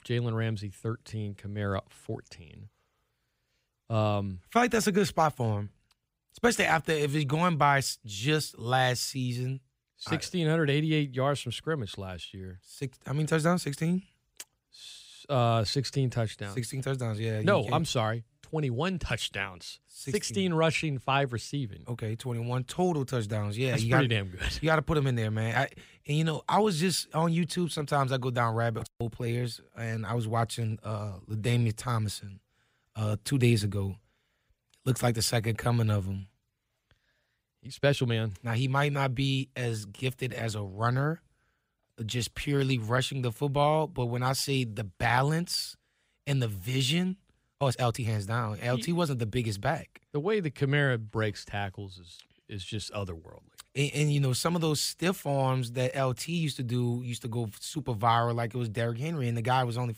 Jalen Ramsey thirteen. Kamara fourteen. Um, I feel like that's a good spot for him, especially after if he's going by just last season, sixteen hundred eighty-eight yards from scrimmage last year. Six, I mean, touchdowns sixteen, uh, sixteen touchdowns, sixteen touchdowns. Yeah, no, you I'm sorry, twenty-one touchdowns, 16. sixteen rushing, five receiving. Okay, twenty-one total touchdowns. Yeah, that's you pretty gotta, damn good. You got to put him in there, man. I, and you know, I was just on YouTube. Sometimes I go down rabbit hole players, and I was watching uh, Damian Thomason. Uh, two days ago, looks like the second coming of him. He's special, man. Now he might not be as gifted as a runner, just purely rushing the football. But when I say the balance and the vision, oh, it's LT hands down. LT wasn't the biggest back. The way the Camara breaks tackles is is just otherworldly. And and, you know some of those stiff arms that LT used to do used to go super viral, like it was Derrick Henry, and the guy was only